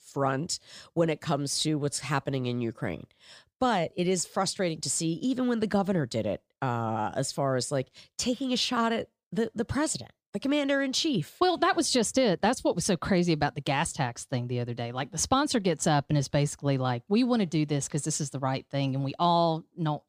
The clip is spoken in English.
front when it comes to what's happening in Ukraine. But it is frustrating to see, even when the governor did it, uh, as far as like taking a shot at the, the president. The commander in chief. Well, that was just it. That's what was so crazy about the gas tax thing the other day. Like, the sponsor gets up and is basically like, we want to do this because this is the right thing and we all don't